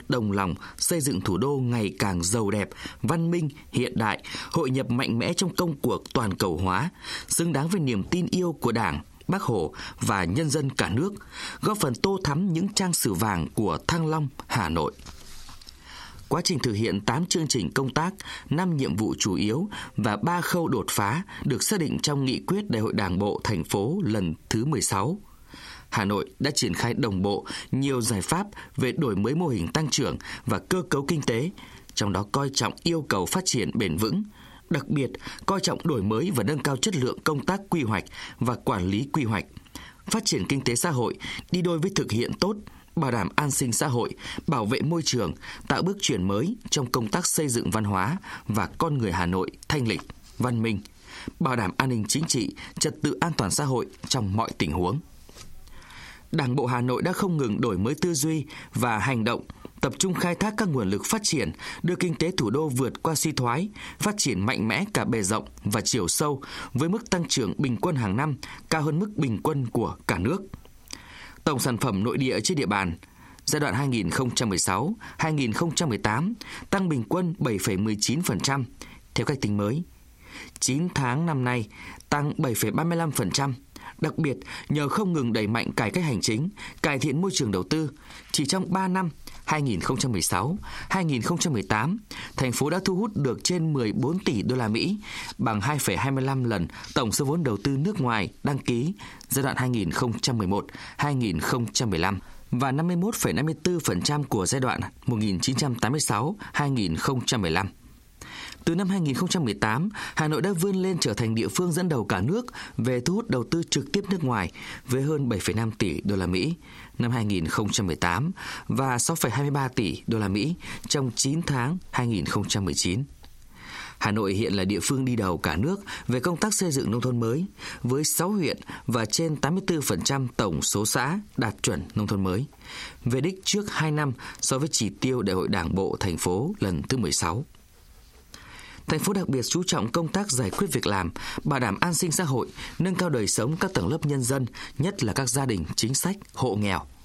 đồng lòng xây dựng thủ đô ngày càng giàu đẹp, văn minh, hiện đại, hội nhập mạnh mẽ trong công cuộc toàn cầu hóa, xứng đáng với niềm tin yêu của Đảng, bác Hồ và nhân dân cả nước góp phần tô thắm những trang sử vàng của Thăng Long Hà Nội. Quá trình thực hiện 8 chương trình công tác, 5 nhiệm vụ chủ yếu và 3 khâu đột phá được xác định trong nghị quyết Đại hội Đảng bộ thành phố lần thứ 16, Hà Nội đã triển khai đồng bộ nhiều giải pháp về đổi mới mô hình tăng trưởng và cơ cấu kinh tế, trong đó coi trọng yêu cầu phát triển bền vững, đặc biệt coi trọng đổi mới và nâng cao chất lượng công tác quy hoạch và quản lý quy hoạch phát triển kinh tế xã hội đi đôi với thực hiện tốt bảo đảm an sinh xã hội, bảo vệ môi trường, tạo bước chuyển mới trong công tác xây dựng văn hóa và con người Hà Nội thanh lịch, văn minh, bảo đảm an ninh chính trị, trật tự an toàn xã hội trong mọi tình huống. Đảng bộ Hà Nội đã không ngừng đổi mới tư duy và hành động, tập trung khai thác các nguồn lực phát triển, đưa kinh tế thủ đô vượt qua suy thoái, phát triển mạnh mẽ cả bề rộng và chiều sâu với mức tăng trưởng bình quân hàng năm cao hơn mức bình quân của cả nước. Tổng sản phẩm nội địa trên địa bàn giai đoạn 2016-2018 tăng bình quân 7,19% theo cách tính mới. 9 tháng năm nay tăng 7,35%, đặc biệt nhờ không ngừng đẩy mạnh cải cách hành chính, cải thiện môi trường đầu tư, chỉ trong 3 năm 2016-2018, thành phố đã thu hút được trên 14 tỷ đô la Mỹ bằng 2,25 lần tổng số vốn đầu tư nước ngoài đăng ký giai đoạn 2011-2015 và 51,54% của giai đoạn 1986-2015. Từ năm 2018, Hà Nội đã vươn lên trở thành địa phương dẫn đầu cả nước về thu hút đầu tư trực tiếp nước ngoài với hơn 7,5 tỷ đô la Mỹ năm 2018 và 6,23 tỷ đô la Mỹ trong 9 tháng 2019. Hà Nội hiện là địa phương đi đầu cả nước về công tác xây dựng nông thôn mới với 6 huyện và trên 84% tổng số xã đạt chuẩn nông thôn mới, về đích trước 2 năm so với chỉ tiêu Đại hội Đảng bộ thành phố lần thứ 16. Thành phố đặc biệt chú trọng công tác giải quyết việc làm, bảo đảm an sinh xã hội, nâng cao đời sống các tầng lớp nhân dân, nhất là các gia đình chính sách, hộ nghèo.